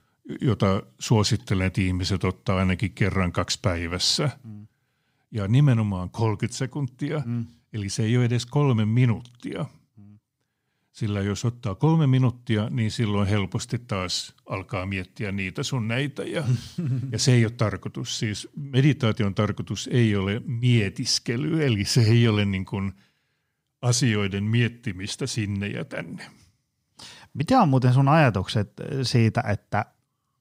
jota suosittelen, että ihmiset ottaa ainakin kerran kaksi päivässä. Mm. Ja nimenomaan 30 sekuntia. Mm. Eli se ei ole edes kolme minuuttia. Mm. Sillä jos ottaa kolme minuuttia, niin silloin helposti taas alkaa miettiä niitä sun näitä. Ja, ja se ei ole tarkoitus. Siis meditaation tarkoitus ei ole mietiskely, Eli se ei ole niin kuin asioiden miettimistä sinne ja tänne. Mitä on muuten sun ajatukset siitä, että